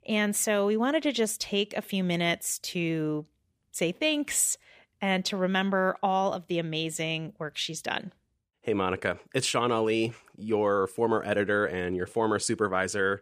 And so we wanted to just take a few minutes to say thanks and to remember all of the amazing work she's done hey monica it's sean ali your former editor and your former supervisor